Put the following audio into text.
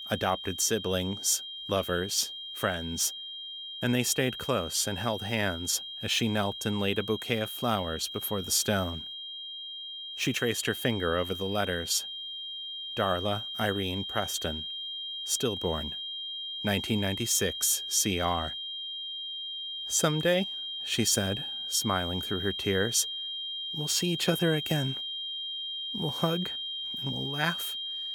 adopted siblings, lovers, friends, and they stayed close and held hands as she knelt and laid a bouquet of flowers before the stone. she traced her finger over the letters: darla irene preston, stillborn, 1996, cr. "some day," she said, smiling through her tears, "we'll see each other again. we'll hug. And we'll laugh,